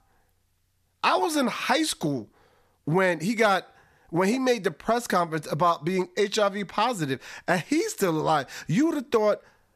I was in high school. When he got, when he made the press conference about being HIV positive and he's still alive, you would have thought